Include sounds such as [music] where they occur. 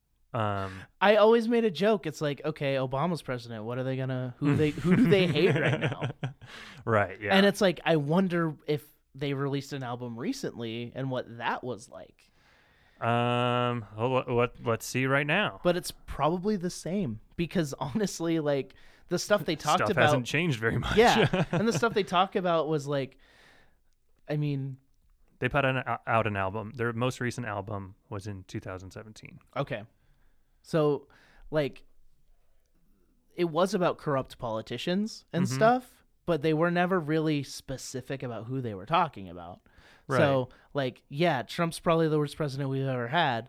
Um, I always made a joke. It's like, okay, Obama's president. What are they gonna who they who do they hate right now? [laughs] right, yeah. And it's like, I wonder if they released an album recently and what that was like. Um, well, let let's see right now. But it's probably the same because honestly, like the stuff they talked stuff about hasn't changed very much. Yeah, [laughs] and the stuff they talked about was like, I mean, they put an, uh, out an album. Their most recent album was in two thousand seventeen. Okay. So, like, it was about corrupt politicians and mm-hmm. stuff, but they were never really specific about who they were talking about. Right. So, like, yeah, Trump's probably the worst president we've ever had,